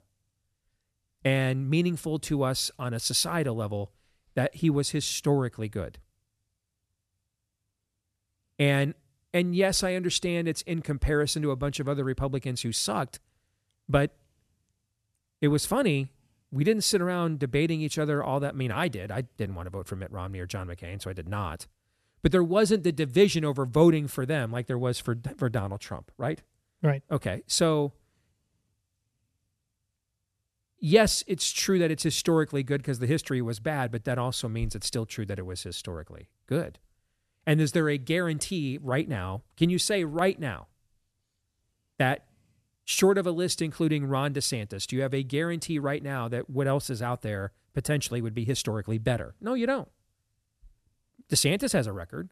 and meaningful to us on a societal level that he was historically good. And and yes I understand it's in comparison to a bunch of other republicans who sucked but it was funny we didn't sit around debating each other all that I mean I did I didn't want to vote for Mitt Romney or John McCain so I did not but there wasn't the division over voting for them like there was for, for Donald Trump, right? Right. Okay. So, yes, it's true that it's historically good because the history was bad, but that also means it's still true that it was historically good. And is there a guarantee right now? Can you say right now that short of a list including Ron DeSantis, do you have a guarantee right now that what else is out there potentially would be historically better? No, you don't desantis has a record